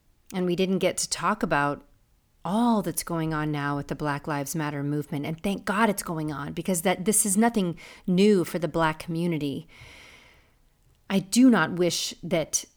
And we didn't get to talk about all that's going on now with the Black Lives Matter movement. And thank God it's going on because that this is nothing new for the black community. I do not wish that